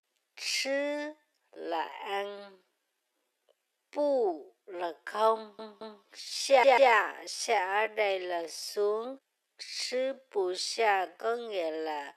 chứ là ăn là không xa xa ở đây là xuống sứ bù xa có nghĩa là